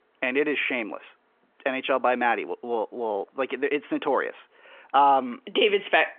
and it is shameless, NHL by Maddie will will we'll, like it, it's notorious. Um, David Spe-